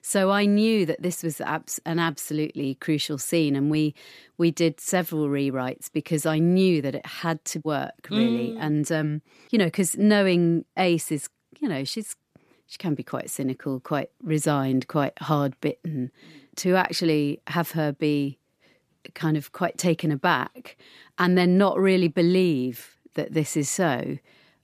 so i knew that this was abs- an absolutely crucial scene and we we did several rewrites because i knew that it had to work really mm. and um you know because knowing ace is you know she's she can be quite cynical, quite resigned, quite hard bitten to actually have her be kind of quite taken aback and then not really believe that this is so.